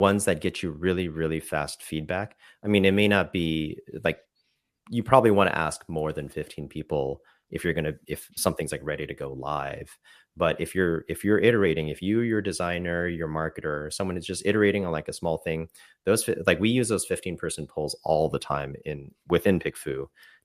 ones that get you really, really fast feedback. I mean, it may not be like you probably want to ask more than 15 people if you're going to, if something's like ready to go live. But if you're, if you're iterating, if you, your designer, your marketer, someone is just iterating on like a small thing, those, like we use those 15 person polls all the time in within PicFu